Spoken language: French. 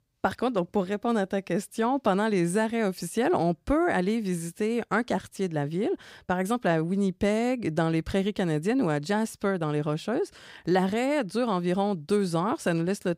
Par contre, donc pour répondre à ta question, pendant les arrêts officiels, on peut aller visiter un quartier de la ville, par exemple à Winnipeg dans les prairies canadiennes ou à Jasper dans les Rocheuses. L'arrêt dure environ deux heures, ça nous laisse le